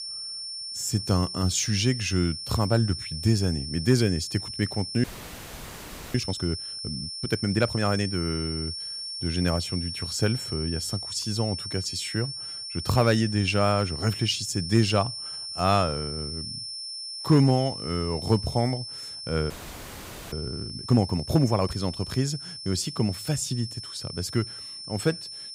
C'est un, un sujet que je trimballe depuis des années, mais des années. Si tu mes contenus, je pense que euh, peut-être même dès la première année de. De génération du self, euh, il y a 5 ou 6 ans en tout cas, c'est sûr. Je travaillais déjà, je réfléchissais déjà à euh, comment euh, reprendre, euh, comment, comment promouvoir la reprise d'entreprise, mais aussi comment faciliter tout ça. Parce que, en fait,